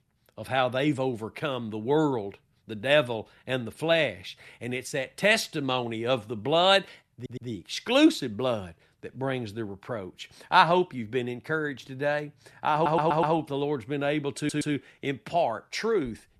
of how they've overcome the world, the devil, and the flesh, and it's that testimony of the blood the exclusive blood that brings the reproach. I hope you've been encouraged today. I hope the Lord's been able to impart truth